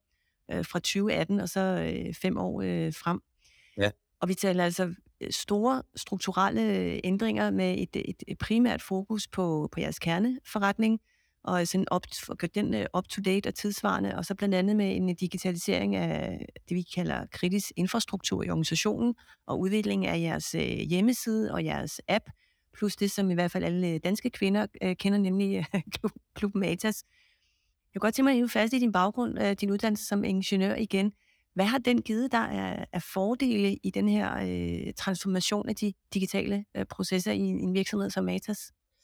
fra 2018 og så fem år frem. Ja. Og vi taler altså store strukturelle ændringer med et, et primært fokus på, på jeres kerneforretning, og gør den up-to-date og tidsvarende og så blandt andet med en digitalisering af det, vi kalder kritisk infrastruktur i organisationen og udvikling af jeres hjemmeside og jeres app, plus det som i hvert fald alle danske kvinder øh, kender nemlig øh, klubben Matas. Jeg kan godt til mig nu fast i din baggrund, øh, din uddannelse som ingeniør igen. Hvad har den gide der er fordele i den her øh, transformation af de digitale øh, processer i en virksomhed som Matas?